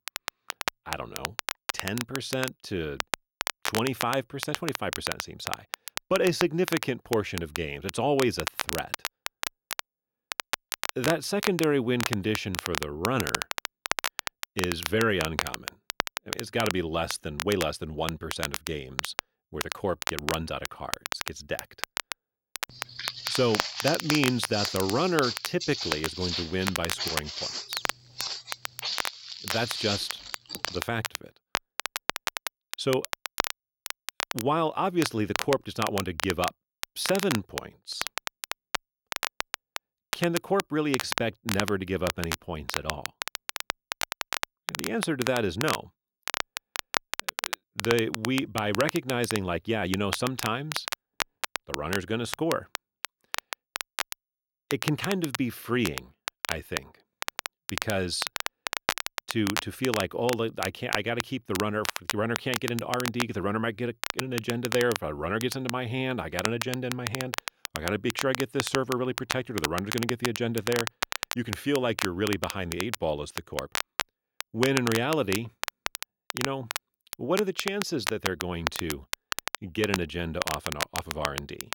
I don't know, 10 percent to 25 percent, 25 percent seems high, but a significant portion of games. It's always a threat. That secondary win condition for the runner is very uncommon. I mean, it's got to be less than way less than one percent of games where the Corp gets runs out of cards, gets decked. So that means that the runner typically is going to win by scoring points. That's just the fact of it, so while obviously the corp does not want to give up seven points, can the corp really expect never to give up any points at all? The answer to that is no the we by recognizing like yeah, you know sometimes the runner's going to score. it can kind of be freeing, I think because. To, to feel like oh i can't I gotta keep the runner if the runner can't get into r&d the runner might get, a, get an agenda there if a runner gets into my hand i got an agenda in my hand i gotta make sure i get this server really protected or the runner's gonna get the agenda there you can feel like you're really behind the eight ball as the corp when in reality you know what are the chances that they're going to get an agenda off, and, off of r&d